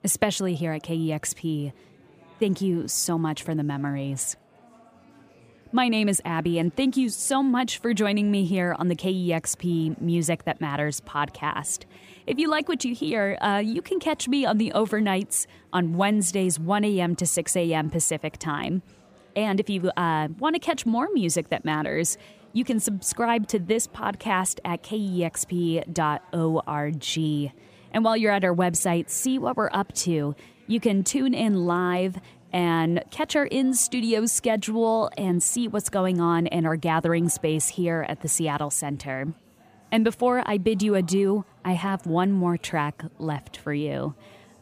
especially here at KEXP. Thank you so much for the memories. My name is Abby, and thank you so much for joining me here on the KEXP Music That Matters podcast. If you like what you hear, uh, you can catch me on the overnights on Wednesdays, 1 a.m. to 6 a.m. Pacific time. And if you uh, want to catch more music that matters, you can subscribe to this podcast at kexp.org. And while you're at our website, see what we're up to. You can tune in live and catch our in studio schedule and see what's going on in our gathering space here at the Seattle Center. And before I bid you adieu, I have one more track left for you.